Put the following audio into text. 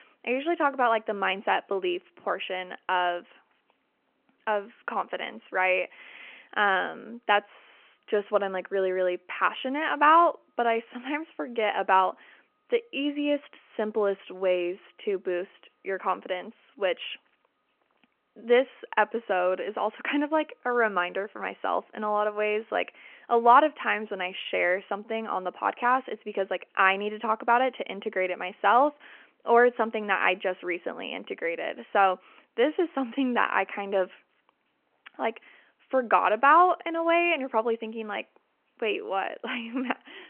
i usually talk about like the mindset belief portion of of confidence right um that's just what i'm like really really passionate about but i sometimes forget about the easiest simplest ways to boost your confidence which this episode is also kind of like a reminder for myself in a lot of ways like a lot of times when i share something on the podcast it's because like i need to talk about it to integrate it myself or it's something that i just recently integrated so this is something that i kind of like Forgot about in a way, and you're probably thinking, like, wait, what? Like, Mad-